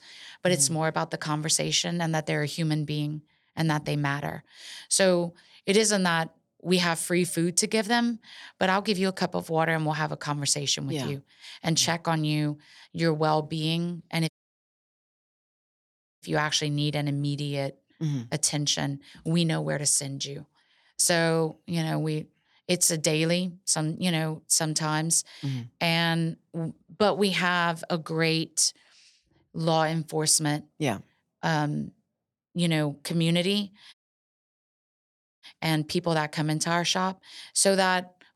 but mm-hmm. it's more about the conversation and that they're a human being and that they matter. So it isn't that we have free food to give them, but I'll give you a cup of water and we'll have a conversation with yeah. you and yeah. check on you, your well being. And if you actually need an immediate mm-hmm. attention, we know where to send you. So, you know, we it's a daily, some, you know, sometimes. Mm-hmm. And but we have a great law enforcement, yeah. Um, you know, community and people that come into our shop so that.